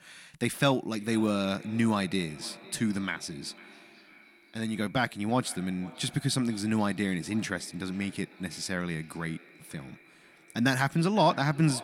they felt like they were new ideas to the masses and then you go back and you watch them and just because something's a new idea and it's interesting doesn't make it necessarily a great film and that happens a lot that happens